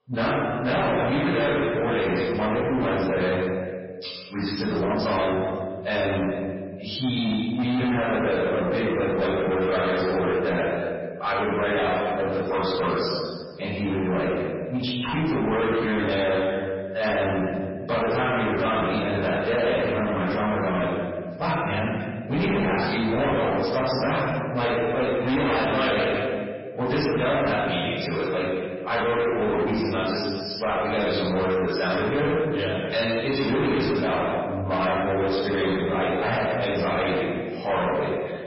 no no and we were there for four days monday through wednesday we just did the one song and he we even had like a, a big like whiteboard dry erase board that i would write out like the first verse and he would be like we tweaked a word here and there and by the time we were done at the end of that day i remember my drummer going fuck man we need to ask you more about what stuff's about like like realizing right. like well this does have meaning to it like I wrote it for a reason, not just slap together some words that sounded good. Yeah. And it's really just about my whole experience with Ike. I have anxiety horribly.